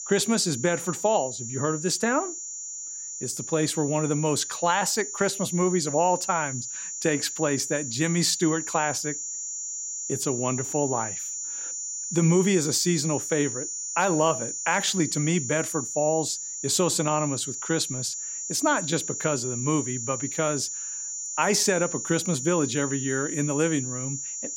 Christmas is Bedford Falls. Have you heard of this town? It's the place where one of the most classic Christmas movies of all times takes place, that Jimmy Stewart classic, It's a Wonderful Life. The movie is a seasonal favorite. I love it. Actually, to me, Bedford Falls is so synonymous with Christmas. It's not just because of the movie, but because I set up a Christmas village every year in the living room, and